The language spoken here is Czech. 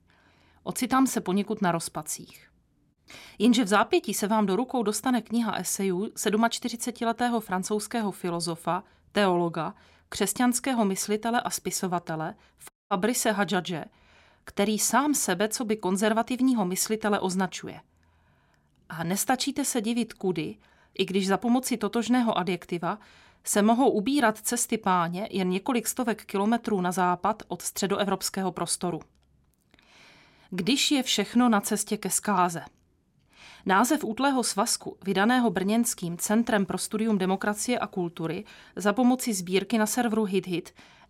ocitám se poněkud na rozpacích. Jenže v zápětí se vám do rukou dostane kniha esejů 47-letého francouzského filozofa, teologa, křesťanského myslitele a spisovatele Fabrice Hadžadže který sám sebe, co by konzervativního myslitele označuje. A nestačíte se divit kudy, i když za pomoci totožného adjektiva se mohou ubírat cesty páně jen několik stovek kilometrů na západ od středoevropského prostoru. Když je všechno na cestě ke skáze. Název útlého svazku, vydaného brněnským Centrem pro studium demokracie a kultury za pomoci sbírky na serveru HitHit,